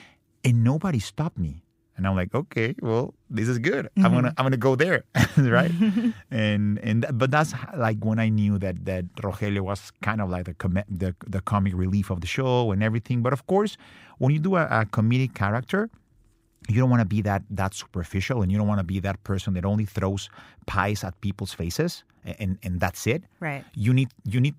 And nobody stopped me. And I'm like, okay, well, this is good. I'm gonna, I'm gonna go there, right? And and that, but that's like when I knew that that Rogelio was kind of like the, com- the the comic relief of the show and everything. But of course, when you do a, a comedic character, you don't want to be that that superficial, and you don't want to be that person that only throws pies at people's faces. And and that's it. Right. You need you need